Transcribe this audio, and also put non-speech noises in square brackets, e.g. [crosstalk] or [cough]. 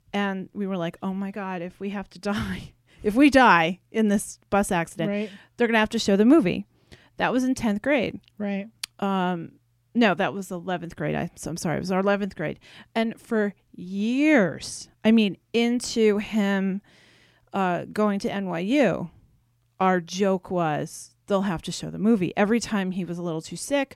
And we were like, oh my God, if we have to die, [laughs] if we die in this bus accident, right. they're going to have to show the movie that was in 10th grade right um, no that was 11th grade I, so i'm sorry it was our 11th grade and for years i mean into him uh, going to nyu our joke was they'll have to show the movie every time he was a little too sick